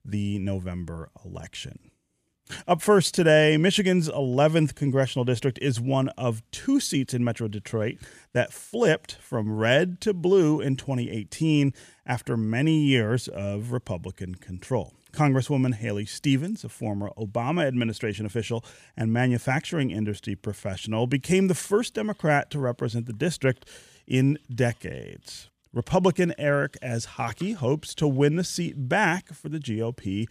the november election up first today michigan's 11th congressional district is one of two seats in metro detroit that flipped from red to blue in 2018 after many years of republican control. congresswoman haley stevens a former obama administration official and manufacturing industry professional became the first democrat to represent the district in decades republican eric as hockey hopes to win the seat back for the gop